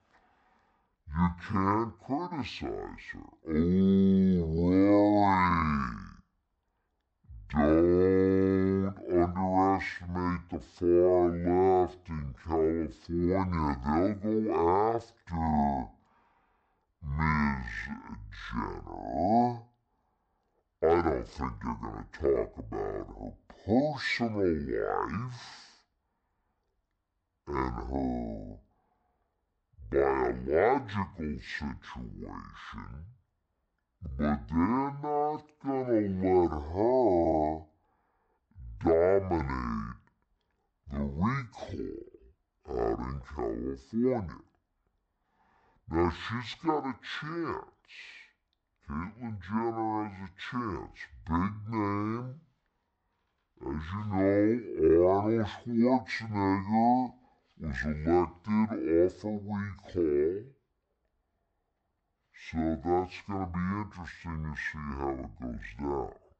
you can't criticize her. Oh, Rory, don't underestimate the far left in California. They'll go after Ms. Jenner. I don't think they're going to talk about her personal life. And her biological situation, but they're not gonna let her dominate the recall out in California. Now she's got a chance. Caitlyn Jenner has a chance. Big name. As you know, Arnold Schwarzenegger was elected off a recall. So that's gonna be interesting to see how it goes down.